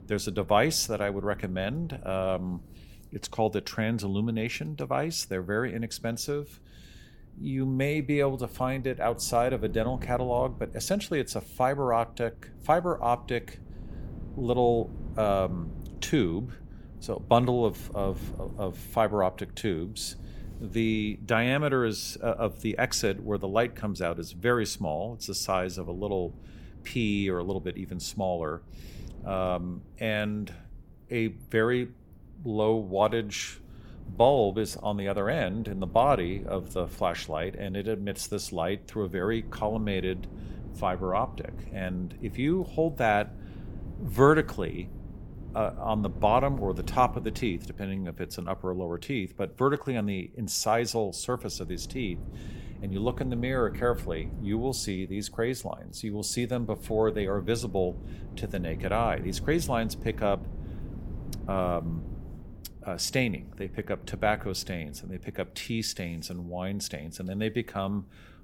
there's a device that I would recommend um, it's called the transillumination device they're very inexpensive you may be able to find it outside of a dental catalog, but essentially it's a fiber optic fiber optic, little um, tube, so a bundle of of, of fiber optic tubes. The diameter of the exit where the light comes out is very small. It's the size of a little pea or a little bit even smaller, um, and a very low wattage bulb is on the other end in the body of the flashlight and it emits this light through a very collimated fiber optic and if you hold that vertically uh, on the bottom or the top of the teeth, depending if it's an upper or lower teeth, but vertically on the incisal surface of these teeth, and you look in the mirror carefully, you will see these craze lines you will see them before they are visible to the naked eye. These craze lines pick up um. Uh, staining they pick up tobacco stains and they pick up tea stains and wine stains and then they become